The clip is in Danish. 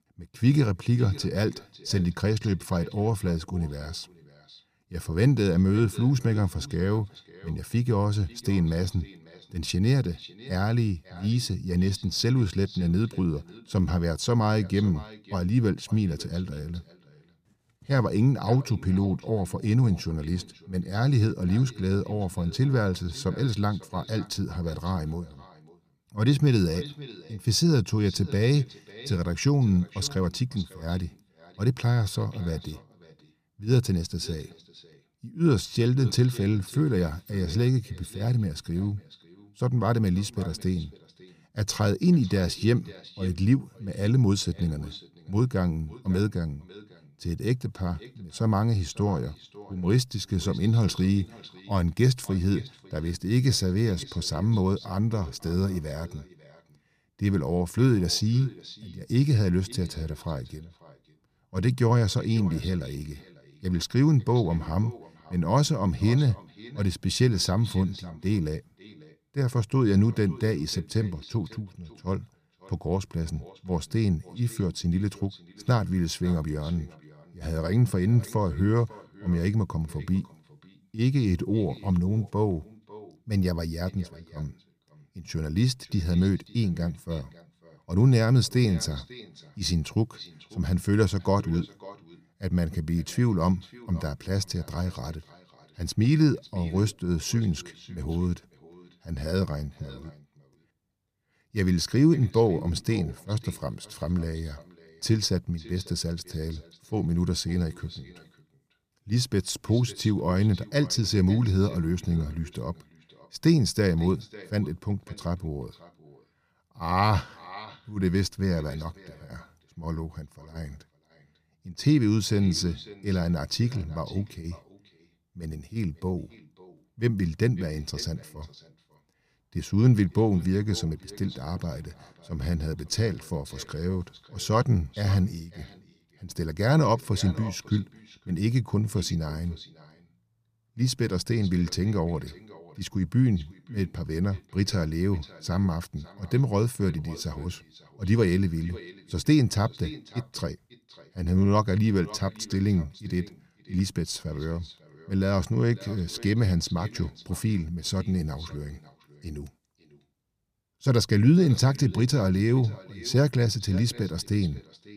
med kvikke replikker til alt, sendt i kredsløb fra et overfladisk univers. Jeg forventede at møde fluesmækkeren fra Skave, men jeg fik også Sten Massen. den generede ærlige, vise, ja næsten selvudslettende nedbryder, som har været så meget igennem og alligevel smiler til alt og alle. Her var ingen autopilot over for endnu en journalist, men ærlighed og livsglæde over for en tilværelse, som ellers langt fra altid har været rar imod ham. Og det smittede af. Inficeret tog jeg tilbage til redaktionen og skrev artiklen færdig, og det plejer så at være det. Videre til næste sag. I yderst sjældent tilfælde føler jeg, at jeg slet ikke kan blive færdig med at skrive, sådan var det med Lisbeth og Sten. At træde ind i deres hjem og et liv med alle modsætningerne, modgangen og medgangen, til et ægtepar med så mange historier, humoristiske som indholdsrige, og en gæstfrihed, der vist ikke serveres på samme måde andre steder i verden. Det er vel overflødigt at sige, at jeg ikke havde lyst til at tage det fra igen. Og det gjorde jeg så egentlig heller ikke. Jeg vil skrive en bog om ham, men også om hende og det specielle samfund, de er en del af. Derfor stod jeg nu den dag i september 2012 på gårdspladsen, hvor Sten iført sin lille truk snart ville svinge op hjørnet. Jeg havde ringet for inden for at høre, om jeg ikke må komme forbi. Ikke et ord om nogen bog, men jeg var hjertens velkommen. En journalist, de havde mødt en gang før. Og nu nærmede Sten sig i sin truk, som han føler så godt ud, at man kan blive i tvivl om, om der er plads til at dreje rettet. Han smilede og rystede synsk med hovedet. Han havde regnet mig ud. Jeg ville skrive en bog om sten, først og fremmest fremlagde jeg, tilsat min bedste salgstale, få minutter senere i køkkenet. Lisbeths positive øjne, der altid ser muligheder og løsninger, lyste op. Stens derimod fandt et punkt på træbordet. Ah, nu er det vist ved at være nok det her, smålå han forlejent. En tv-udsendelse eller en artikel var okay, men en hel bog. Hvem ville den være interessant for? Desuden ville bogen virke som et bestilt arbejde, som han havde betalt for at få skrevet, og sådan er han ikke. Han stiller gerne op for sin bys skyld, men ikke kun for sin egen. Lisbeth og Sten ville tænke over det. De skulle i byen med et par venner, britter og Leo, samme aften, og dem rådførte de sig hos, og de var ellevilde. Så Sten tabte et træ. Han havde nu nok alligevel tabt stillingen i det i Lisbeths favør. Men lad os nu ikke skæmme hans macho-profil med sådan en afsløring. Endnu. Så der skal lyde en tak til Britta og Leo, og i særklasse til Lisbeth og Sten.